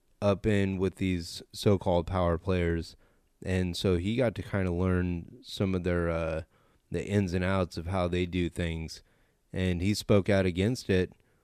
up in with these so called power players, and so he got to kind of learn some of their uh the ins and outs of how they do things, and he spoke out against it,